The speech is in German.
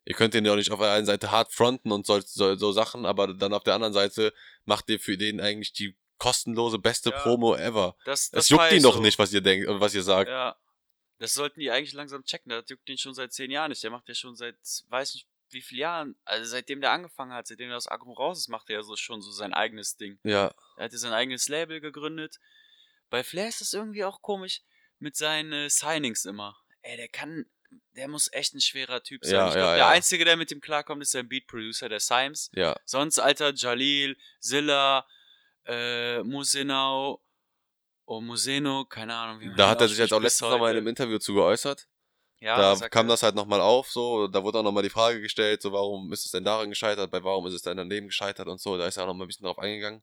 Ihr könnt den ja auch nicht auf der einen Seite hart fronten und so, so, so Sachen, aber dann auf der anderen Seite macht ihr für den eigentlich die kostenlose beste ja. Promo ever. Das, das, das juckt ihn noch so. nicht, was ihr denkt und was ihr sagt. Ja. Das sollten die eigentlich langsam checken. das juckt ihn schon seit zehn Jahren nicht. Der macht ja schon seit weiß nicht wie vielen Jahren. Also seitdem der angefangen hat, seitdem er aus Akku raus ist, macht er ja so schon so sein eigenes Ding. Ja. Er hat ja sein eigenes Label gegründet. Bei Flair ist das irgendwie auch komisch. Mit seinen äh, Signings immer. Ey, der kann, der muss echt ein schwerer Typ sein. Ja, ich glaub, ja, der ja. einzige, der mit dem klarkommt, ist der Beat-Producer der Simes. Ja. Sonst, Alter, Jalil, Zilla, äh, Museno, oh, keine Ahnung, wie. Man da glaubt, hat er sich jetzt halt auch letztes Mal nochmal in einem Interview zu geäußert. Ja. Da kam er. das halt nochmal auf, so. Da wurde auch nochmal die Frage gestellt, so, warum ist es denn daran gescheitert? Bei warum ist es denn dann daneben gescheitert und so. Da ist er auch nochmal ein bisschen drauf eingegangen.